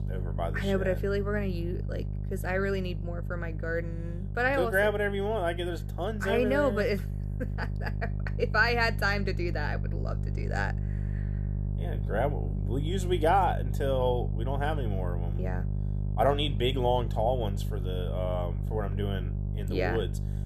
over by the shed. I know, shin. but I feel like we're gonna use like because I really need more for my garden. But can I go grab also... whatever you want. I like, get there's tons. Of I everywhere. know, but. If... if I had time to do that, I would love to do that. Yeah, grab we'll use what we use we got until we don't have any more of them. Yeah. I don't need big long tall ones for the um for what I'm doing in the yeah. woods. Okay.